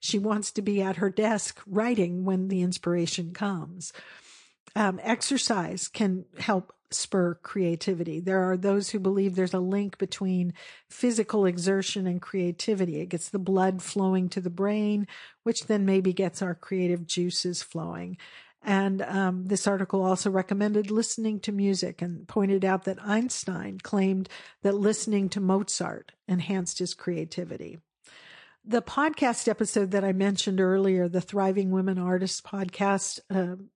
she wants to be at her desk writing when the inspiration comes. Um, exercise can help spur creativity there are those who believe there's a link between physical exertion and creativity it gets the blood flowing to the brain which then maybe gets our creative juices flowing and um, this article also recommended listening to music and pointed out that einstein claimed that listening to mozart enhanced his creativity the podcast episode that i mentioned earlier the thriving women artists podcast uh,